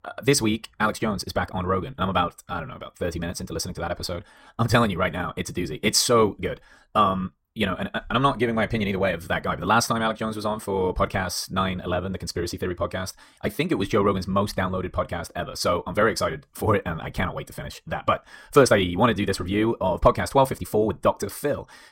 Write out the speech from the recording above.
this week Alex Jones is back on Rogan, and I'm about, I don't know, about 30 minutes into listening to that episode. I'm telling you right now, it's a doozy. It's so good. Um... You know, and and I'm not giving my opinion either way of that guy, but the last time Alec Jones was on for podcast 911, the conspiracy theory podcast, I think it was Joe Rogan's most downloaded podcast ever. So I'm very excited for it and I cannot wait to finish that. But first, I want to do this review of podcast 1254 with Dr. Phil.